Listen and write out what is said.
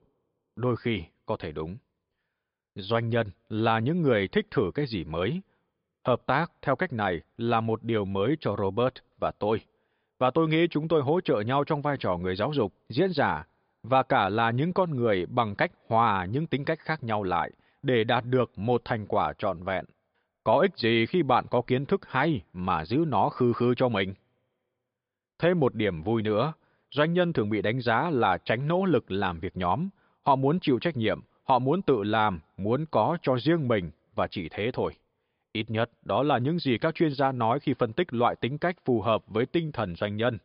đôi khi có thể đúng doanh nhân là những người thích thử cái gì mới hợp tác theo cách này là một điều mới cho robert và tôi và tôi nghĩ chúng tôi hỗ trợ nhau trong vai trò người giáo dục diễn giả và cả là những con người bằng cách hòa những tính cách khác nhau lại để đạt được một thành quả trọn vẹn có ích gì khi bạn có kiến thức hay mà giữ nó khư khư cho mình thêm một điểm vui nữa doanh nhân thường bị đánh giá là tránh nỗ lực làm việc nhóm họ muốn chịu trách nhiệm họ muốn tự làm muốn có cho riêng mình và chỉ thế thôi ít nhất đó là những gì các chuyên gia nói khi phân tích loại tính cách phù hợp với tinh thần doanh nhân